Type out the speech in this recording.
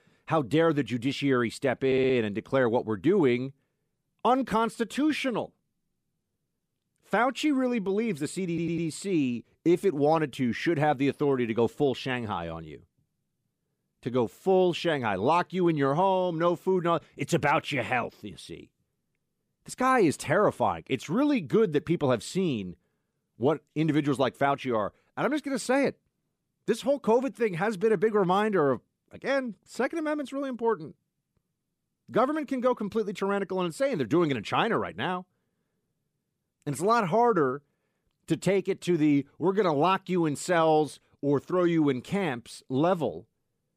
how dare the judiciary step in and declare what we're doing unconstitutional fauci really believes the cdc if it wanted to should have the authority to go full shanghai on you to go full shanghai lock you in your home no food no it's about your health you see this guy is terrifying it's really good that people have seen what individuals like fauci are and i'm just going to say it this whole covid thing has been a big reminder of again second amendment's really important government can go completely tyrannical and insane they're doing it in china right now and it's a lot harder to take it to the we're going to lock you in cells or throw you in camps level